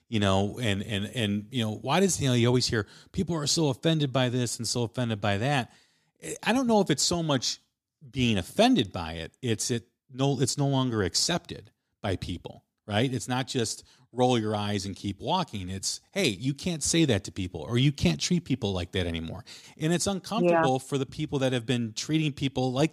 you know and and and you know why does you know you always hear people are so offended by this and so offended by that i don't know if it's so much being offended by it it's it no it's no longer accepted by people right it's not just Roll your eyes and keep walking it's hey you can't say that to people or you can't treat people like that anymore and it's uncomfortable yeah. for the people that have been treating people